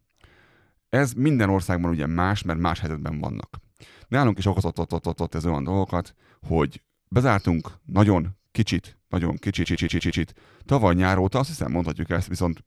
Ez minden országban ugye más, mert más helyzetben vannak. Nálunk is okozott ez olyan dolgokat, hogy bezártunk nagyon kicsit, nagyon kicsit. Tavaly nyár óta azt hiszem mondhatjuk ezt, viszont